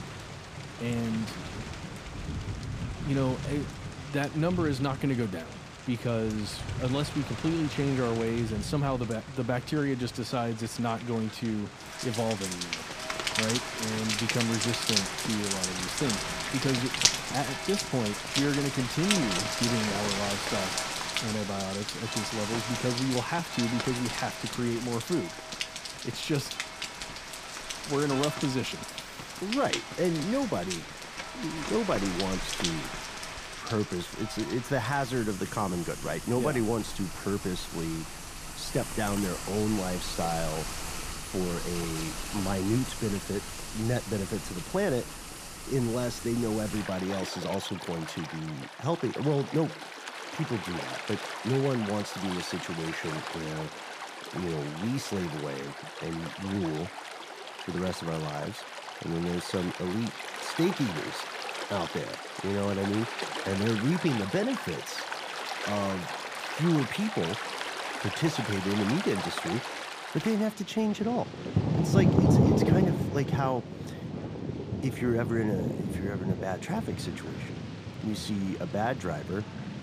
And, you know, it, that number is not going to go down because unless we completely change our ways and somehow the ba- the bacteria just decides it's not going to evolve anymore right and become resistant to a lot of these things because at this point we are going to continue giving our livestock antibiotics at these levels because we will have to because we have to create more food it's just we're in a rough position right and nobody nobody wants to Purpose. It's it's the hazard of the common good, right? Nobody yeah. wants to purposefully step down their own lifestyle for a minute benefit, net benefit to the planet, unless they know everybody else is also going to be helping. Well, no, people do that, but no one wants to be in a situation where you know we slave away and eat gruel for the rest of our lives, and then there's some elite steak eaters out there. You know what I mean? And they're reaping the benefits of fewer people participating in the meat industry, but they did not have to change at all. It's like it's it's kind of like how if you're ever in a if you're ever in a bad traffic situation, you see a bad driver,